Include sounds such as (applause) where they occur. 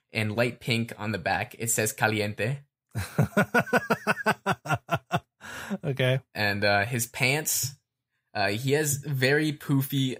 and light pink on the back. It says caliente. (laughs) (laughs) Okay. And uh his pants uh he has very poofy,